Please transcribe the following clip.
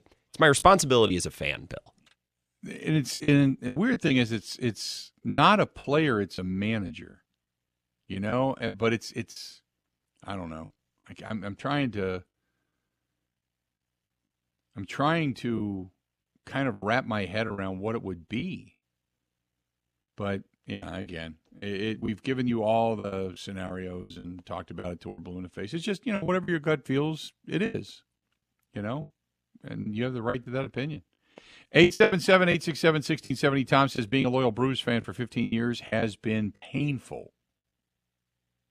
it's my responsibility as a fan, Bill. And it's and the weird thing is, it's it's not a player; it's a manager, you know. But it's it's I don't know. I'm I'm trying to I'm trying to kind of wrap my head around what it would be. But yeah, again, it, it, we've given you all the scenarios and talked about it to our balloon face. It's just, you know, whatever your gut feels, it is. You know? And you have the right to that opinion. Eight seven seven eight six seven sixteen seventy Tom says being a loyal Bruise fan for fifteen years has been painful